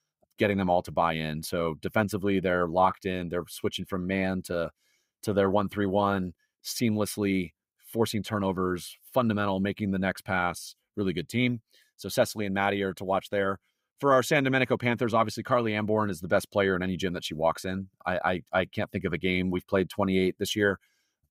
getting them all to buy in. So defensively, they're locked in. They're switching from man to to their one three one seamlessly forcing turnovers fundamental making the next pass really good team so cecily and maddie are to watch there for our san domenico panthers obviously carly amborn is the best player in any gym that she walks in i i, I can't think of a game we've played 28 this year